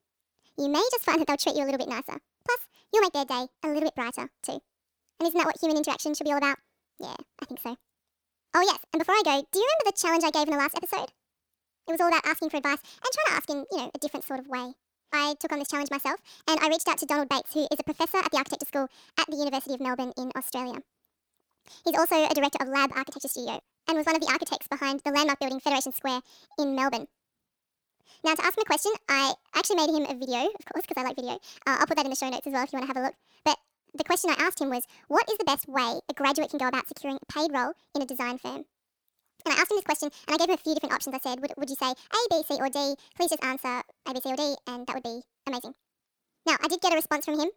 You may just find that they'll treat you a little bit nicer. Plus, you'll make their day a little bit brighter, too. And isn't that what human interaction should be all about? Yeah, I think so. Oh, yes, and before I go, do you remember the challenge I gave in the last episode? It was all about asking for advice and trying to ask in, you know, a different sort of way. I took on this challenge myself and I reached out to Donald Bates, who is a professor at the Architecture School. At the University of Melbourne in Australia. He's also a director of Lab Architecture Studio and was one of the architects behind the landmark building Federation Square in Melbourne. Now, to ask him a question, I actually made him a video, of course, because I like video. Uh, I'll put that in the show notes as well if you want to have a look. But the question I asked him was what is the best way a graduate can go about securing a paid role? In a design firm. And I asked him this question and I gave him a few different options. I said, would, would you say A, B, C, or D? Please just answer A, B, C, or D, and that would be amazing. Now, I did get a response from him